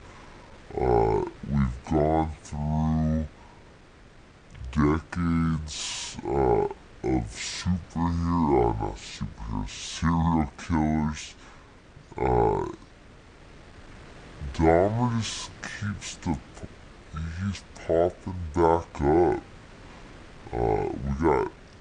uh, we've gone through decades uh, of superhero, uh, not superhero serial killers, uh, Dahmer just keeps the he's popping back up. Uh, we got